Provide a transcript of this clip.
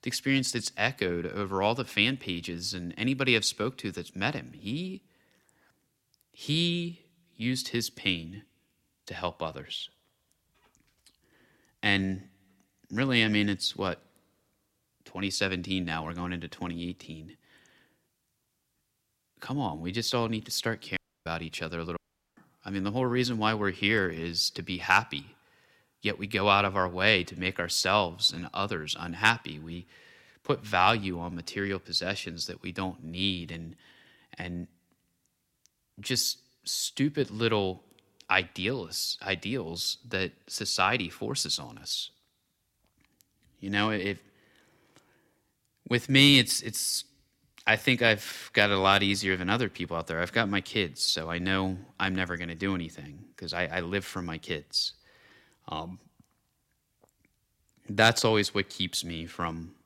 the experience that's echoed over all the fan pages and anybody I've spoke to that's met him. He he used his pain to help others. And really, I mean, it's what? 2017 now. We're going into 2018. Come on, we just all need to start caring about each other a little I mean, the whole reason why we're here is to be happy, yet, we go out of our way to make ourselves and others unhappy. We put value on material possessions that we don't need. And, and, just stupid little idealists ideals that society forces on us. You know, if with me, it's it's. I think I've got it a lot easier than other people out there. I've got my kids, so I know I'm never gonna do anything because I, I live for my kids. Um, that's always what keeps me from